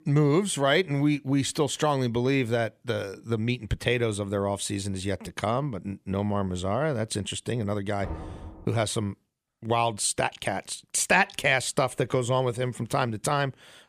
moves, right? And we, we still strongly believe that the the meat and potatoes of their offseason is yet to come, but Nomar Mazzara, that's interesting. Another guy who has some Wild stat cats, stat cast stuff that goes on with him from time to time.